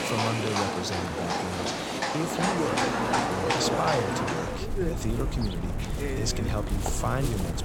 from underrepresented backgrounds. If you work or aspire to work in the theater community this can help you find your